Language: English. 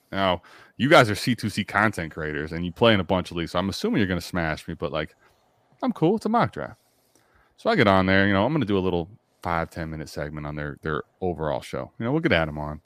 Now, you guys are C2C content creators and you play in a bunch of leagues. So I'm assuming you're going to smash me, but like, I'm cool. It's a mock draft. So I get on there, you know, I'm gonna do a little 5, 10 ten-minute segment on their, their overall show. You know, we'll get Adam on